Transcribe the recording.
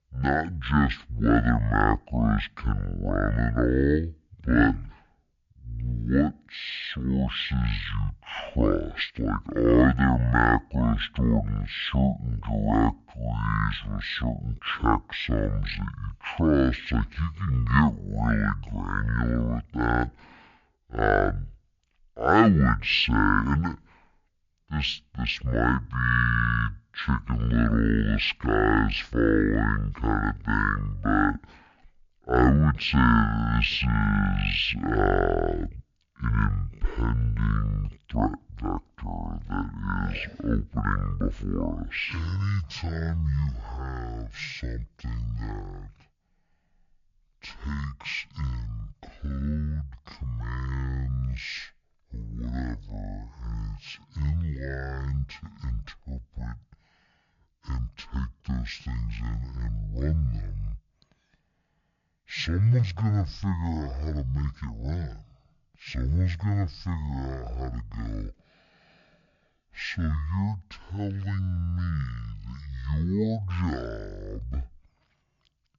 not just whether macros can run at all, but mm. what sources you trust. Like, are there macros stored in certain directories with certain checksums that you trust? Like, you can get really granular with that. Um, I would say, and it, this this might be chicken little, the sky is falling kind of thing, but I would say that this is uh, an impending threat vector that is opening before us. Anytime you have something that takes in code commands, or whatever and it's in line to interpret and take those things in and run them. Someone's going to figure out how to make it run. Someone's going to figure out how to go. So you're telling me that your job